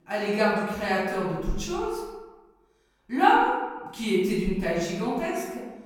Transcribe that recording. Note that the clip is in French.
à l'égard du créateur de toutes choses l'homme qui était d'une taille gigantesque